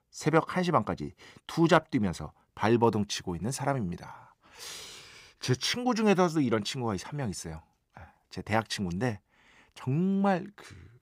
새벽 1시 반까지 두잡뛰면서 발버둥 치고 있는 사람입니다. 제 친구 중에서도 이런 친구가 한명 있어요. 제 대학 친구인데, 정말 그,